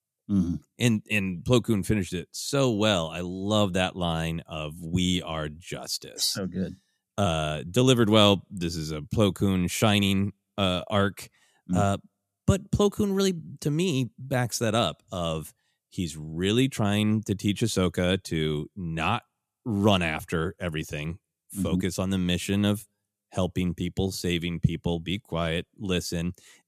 and and plokun finished it so well i love that line of we are justice so good uh delivered well this is a plokun shining uh arc mm-hmm. uh but plokun really to me backs that up of he's really trying to teach ahsoka to not run after everything focus mm-hmm. on the mission of helping people saving people be quiet listen